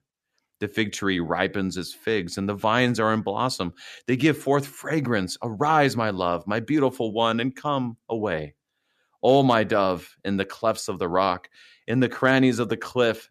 The fig tree ripens as figs, and the vines are in blossom. They give forth fragrance. Arise, my love, my beautiful one, and come away. Oh, my dove, in the clefts of the rock, in the crannies of the cliff,